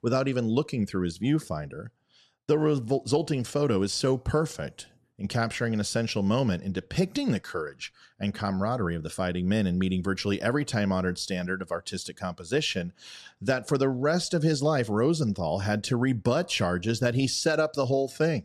without even looking through his viewfinder, the resulting photo is so perfect in capturing an essential moment in depicting the courage and camaraderie of the fighting men and meeting virtually every time honored standard of artistic composition that for the rest of his life, Rosenthal had to rebut charges that he set up the whole